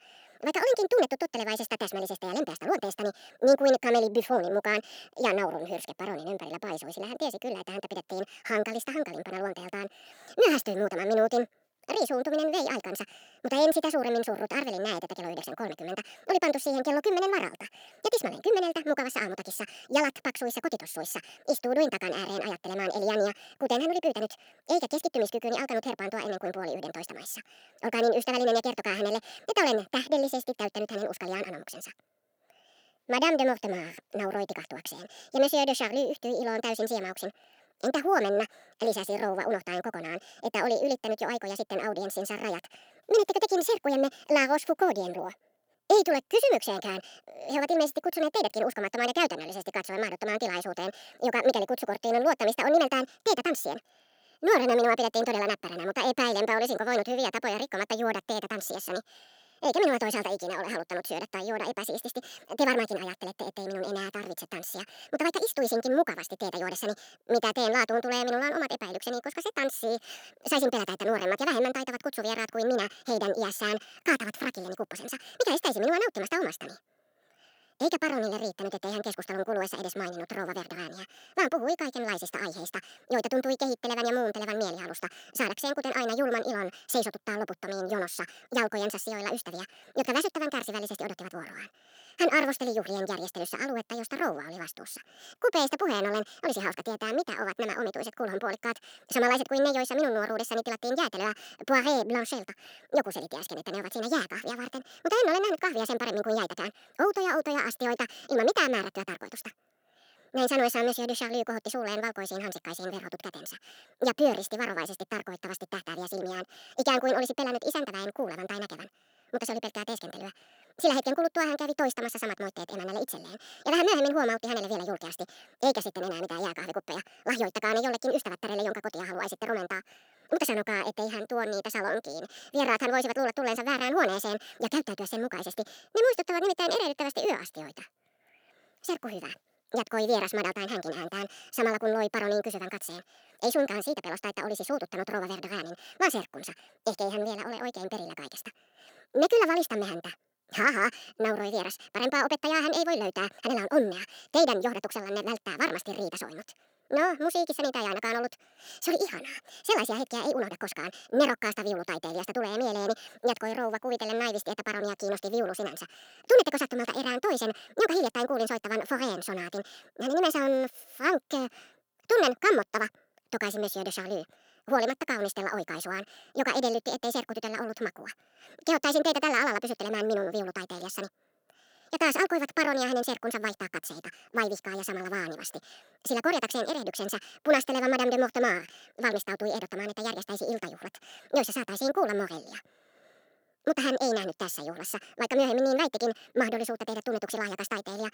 vaikka olenkin tunnettu tottelevaisesta, täsmällisestä ja lempeästä luonteestani, niin kuin Kameli Buffonin mukaan ja naurun hyrske paronin ympärillä paisuisi. sillä hän tiesi kyllä, että häntä pidettiin hankalista hankalimpana luonteeltaan. Myöhästyi muutaman minuutin. Riisuuntuminen vei aikansa, mutta en sitä suuremmin surrut. Arvelin näet, että kello 9.30 oli pantu siihen kello 10 varalta. Ja tismalleen kymmeneltä mukavassa aamutakissa, jalat paksuissa kotitossuissa, istuuduin takan ääreen ajattelemaan Eliania, kuten hän oli pyytänyt, eikä keskittymiskykyni alkanut herpaantua ennen kuin puoli yhdentoista maissa. Olkaa niin ystävällinen ja kertokaa hänelle, että olen tähdellisesti täyttänyt hänen uskaliaan anomuksensa. Madame de Mortemar nauroi tikahtuakseen, ja Monsieur de Charlie yhtyi iloon täysin siemauksin. Entä huomenna, lisäsi rouva unohtaen kokonaan, että oli ylittänyt jo aikoja sitten audienssinsa rajat. Menettekö tekin serkkujemme La foucauldien luo? Ei tule kysymykseenkään. He ovat ilmeisesti kutsuneet teidätkin uskomattomaan ja käytännöllisesti katsoen mahdottomaan tilaisuuteen, joka mikäli kutsukorttiin on luottamista, on nimeltään teetä tanssien. Nuorena minua pidettiin todella näppäränä, mutta epäilenpä olisinko voinut hyviä tapoja rikkomatta juoda teetä tanssiessani. Eikä minua toisaalta ikinä ole haluttanut syödä tai juoda epäsiististi. Te varmaankin ajattelette, ettei minun enää tarvitse tanssia. Mutta vaikka istuisinkin mukavasti teetä juodessani, mitä teen laatuun tulee, minulla on omat epäilykseni, koska se tanssii. Saisin pelätä, että nuoremmat ja vähemmän taitavat kutsuvieraat kuin minä heidän iässään kaatavat frakilleni kupposensa, mikä estäisi minua nauttimasta omastani. Eikä Paronille riittänyt, ettei hän keskustelun kuluessa edes maininnut Rova Verdrääniä, vaan puhui kaikenlaisista aiheista, joita tuntui kehittelevän ja muuntelevan mielialusta, saadakseen kuten aina julman ilon seisotuttaa loputtomiin jonossa jalkojensa sijoilla ystäviä, jotka väsyttävän kärsivällisesti odottivat vuoroaan. Hän arvosteli juhlien järjestelyssä aluetta, josta rouva oli vastuussa. Kupeista puheen ollen olisi hauska tietää, mitä ovat nämä omituiset kulhonpuolikkaat, samanlaiset kuin ne, joissa minun nuoruudessani tilattiin jäätelöä poire Blanchelta. Joku selitti äsken, että ne ovat siinä jääkahvia varten, mutta en ole nähnyt kahvia sen paremmin kuin jäitäkään. Outoja, outoja astioita ilman mitään määrättyä tarkoitusta. Näin sanoessaan myös jo de Charlie kohotti suulleen valkoisiin hansikkaisiin verhotut kätensä ja pyöristi varovaisesti tarkoittavasti tähtääviä silmiään, ikään kuin olisi pelännyt isäntäväen kuulevan tai näkevän. Mutta se oli pelkkää teeskentelyä. Sillä hetken kuluttua hän kävi toistamassa samat moitteet emännälle itselleen ja vähän myöhemmin huomautti hänelle vielä julkeasti, eikä sitten enää mitään jääkahvikuppeja. Lahjoittakaa ne jollekin ystävättärelle, jonka kotia haluaisitte rumentaa. Mutta sanokaa, ettei hän tuo niitä salonkiin. Vieraathan voisivat luulla tulleensa väärään huoneeseen ja käyttäytyä sen mukaisesti. Ne muistuttavat nimittäin erehdyttävästi yöastioita. Serkku hyvä, jatkoi vieras Madaltain hänkin ääntään, samalla kun loi paroniin kysyvän katseen. Ei suinkaan siitä pelosta, että olisi suututtanut Rova Verdranin, vaan serkkunsa. Ehkä ei hän vielä ole oikein perillä kaikesta. Me kyllä valistamme häntä. Haha, nauroi vieras. Parempaa opettajaa hän ei voi löytää. Hänellä on onnea. Teidän johdatuksellanne välttää varmasti riitasoinnut. No, musiikissa niitä ei ainakaan ollut. Se oli ihanaa. Sellaisia hetkiä ei unohda koskaan. Nerokkaasta viulutaiteilijasta tulee mieleeni, jatkoi rouva kuvitellen naivisti, että paronia kiinnosti viulu sinänsä. Tunnetteko sattumalta erään toisen, jonka hiljattain kuulin soittavan Foreen sonaatin? Hänen nimensä on Frank Tunnen kammottava, tokaisi Monsieur de Charlie, huolimatta kaunistella oikaisuaan joka edellytti, ettei serkkutytöllä ollut makua. Kehottaisin teitä tällä alalla pysyttelemään minun viulutaiteilijassani. Ja taas alkoivat paronia hänen serkkunsa vaihtaa katseita, vaivihkaa ja samalla vaanivasti. Sillä korjatakseen erehdyksensä punasteleva Madame de Mortemar valmistautui ehdottamaan, että järjestäisi iltajuhlat, joissa saataisiin kuulla morellia. Mutta hän ei nähnyt tässä juhlassa, vaikka myöhemmin niin väittikin mahdollisuutta tehdä tunnetuksi lahjakas taiteilija,